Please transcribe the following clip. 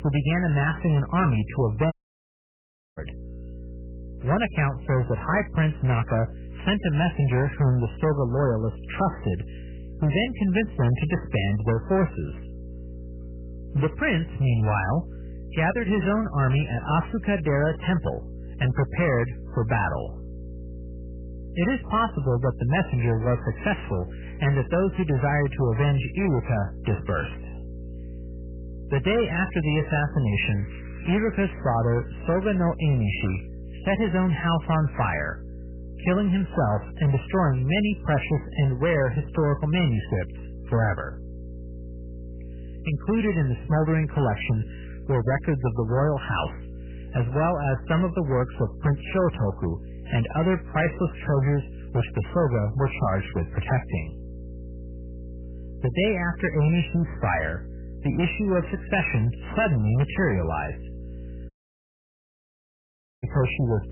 who began amassing an army to avenge lord. One account says that High Prince Naka sent a messenger whom the Soga loyalists trusted. Who then convinced them to disband their forces? The prince, meanwhile, gathered his own army at Asukadera temple and prepared for battle. It is possible that the messenger was successful and that those who desired to avenge Iruka dispersed. The day after the assassination, Iruka's father, Soga no Emishi, set his own house on fire killing himself and destroying many precious and rare historical manuscripts forever. Included in the smoldering collection were records of the royal house as well as some of the works of Prince Shotoku and other priceless treasures which the Soga were charged with protecting. The day after Ami's fire, the issue of succession suddenly materialized because she was